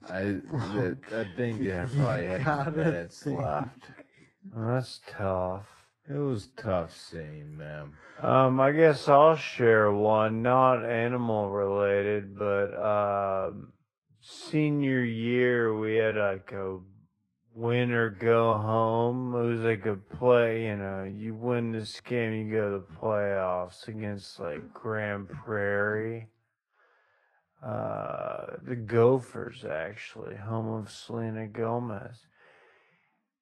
I, I think there's probably had minutes think. left. Well, that's tough. It was a tough scene, man. Um, I guess I'll share one, not animal related, but uh, senior year, we had like a win or go home. It was like a play, you know, you win this game, you go to the playoffs against like Grand Prairie, uh, the Gophers, actually, home of Selena Gomez.